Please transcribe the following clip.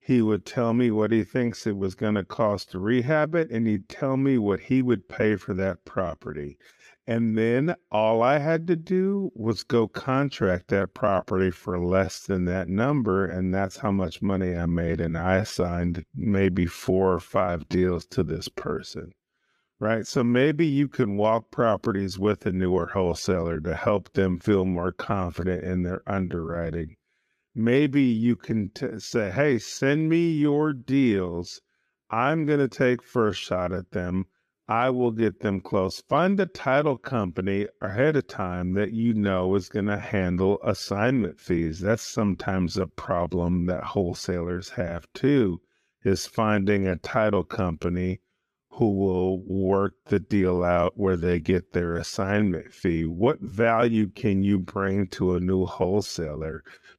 He would tell me what he thinks it was going to cost to rehab it, and he'd tell me what he would pay for that property. And then all I had to do was go contract that property for less than that number. And that's how much money I made. And I signed maybe four or five deals to this person, right? So maybe you can walk properties with a newer wholesaler to help them feel more confident in their underwriting. Maybe you can t- say, hey, send me your deals. I'm going to take first shot at them. I will get them close. Find a title company ahead of time that you know is going to handle assignment fees. That's sometimes a problem that wholesalers have too, is finding a title company who will work the deal out where they get their assignment fee. What value can you bring to a new wholesaler?